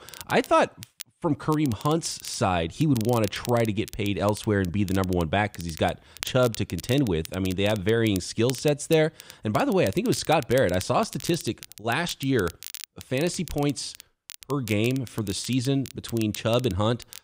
I thought from Kareem Hunt's side, he would want to try to get paid elsewhere and be the number one back because he's got Chubb to contend with. I mean, they have varying skill sets there. And by the way, I think it was Scott Barrett. I saw a statistic last year, fantasy points per game for the season between chubb and hunt